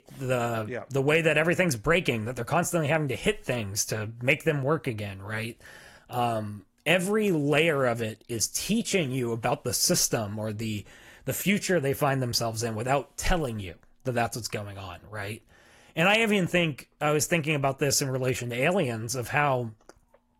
yeah. the way that everything's breaking that they're constantly having to hit things to make them work again right um every layer of it is teaching you about the system or the the future they find themselves in without telling you that that's what's going on right and i even think i was thinking about this in relation to aliens of how